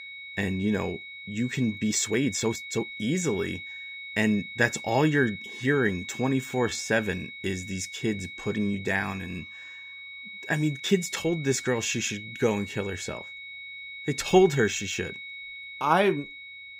and you know you can be swayed so so easily and that's all you're hearing 24-7 is these kids putting you down and i mean kids told this girl she should go and kill herself they told her she should i